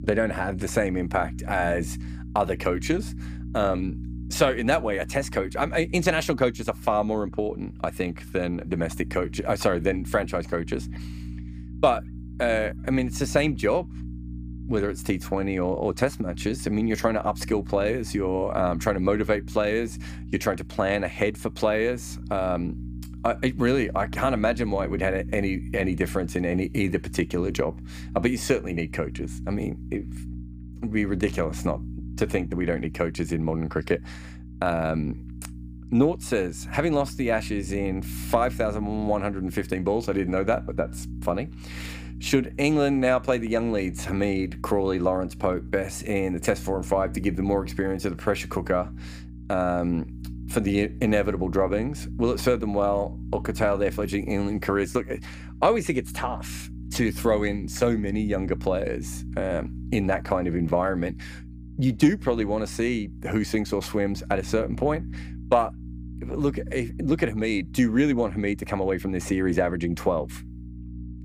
they don't have the same impact as other coaches. Um, so in that way, a test coach, um, international coaches are far more important, I think, than domestic coaches, uh, sorry, than franchise coaches. But, uh, I mean, it's the same job, whether it's T20 or, or test matches. I mean, you're trying to upskill players. You're um, trying to motivate players. You're trying to plan ahead for players. Um, I it really, I can't imagine why it would have any, any difference in any, either particular job, uh, but you certainly need coaches. I mean, if, be ridiculous not to think that we don't need coaches in modern cricket. Um, Nort says having lost the Ashes in five thousand one hundred and fifteen balls, I didn't know that, but that's funny. Should England now play the young leads, Hamid, Crawley, Lawrence, Pope, Bess in the Test four and five to give them more experience of the pressure cooker um, for the inevitable droppings? Will it serve them well or curtail their fledging England careers? Look, I always think it's tough to throw in so many younger players. Um, in that kind of environment you do probably want to see who sinks or swims at a certain point but look look at me do you really want me to come away from this series averaging 12